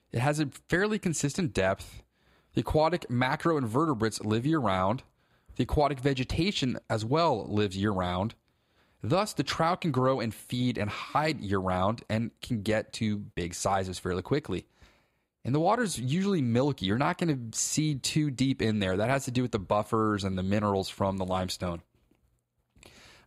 it has a fairly consistent depth the aquatic macro invertebrates live year round the aquatic vegetation as well lives year round thus the trout can grow and feed and hide year round and can get to big sizes fairly quickly and the water's usually milky. You're not going to see too deep in there. That has to do with the buffers and the minerals from the limestone.